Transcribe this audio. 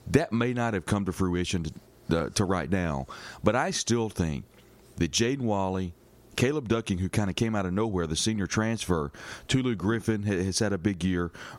That may not have come to fruition to, to, to right now, but I still think that Jaden Wally. Caleb Ducking, who kind of came out of nowhere, the senior transfer. Tulu Griffin has had a big year.